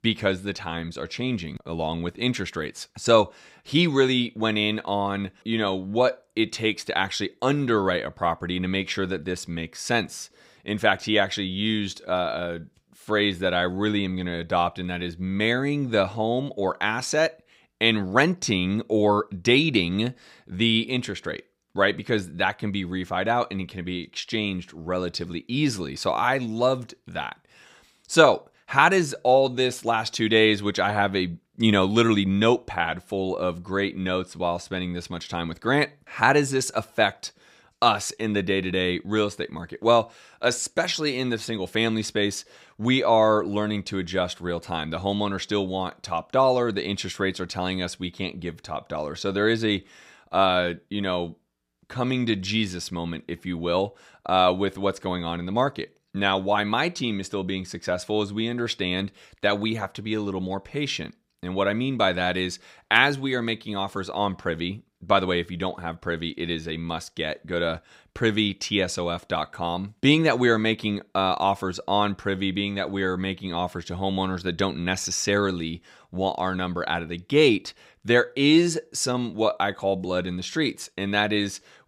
because the times are changing along with interest rates so he really went in on you know what it takes to actually underwrite a property and to make sure that this makes sense in fact he actually used a phrase that i really am going to adopt and that is marrying the home or asset and renting or dating the interest rate, right? Because that can be refied out and it can be exchanged relatively easily. So I loved that. So, how does all this last two days, which I have a, you know, literally notepad full of great notes while spending this much time with Grant, how does this affect? us in the day-to-day real estate market well especially in the single family space we are learning to adjust real time the homeowners still want top dollar the interest rates are telling us we can't give top dollar so there is a uh, you know coming to jesus moment if you will uh, with what's going on in the market now why my team is still being successful is we understand that we have to be a little more patient and what I mean by that is, as we are making offers on Privy, by the way, if you don't have Privy, it is a must get. Go to PrivyTSOF.com. Being that we are making uh, offers on Privy, being that we are making offers to homeowners that don't necessarily want our number out of the gate, there is some what I call blood in the streets. And that is,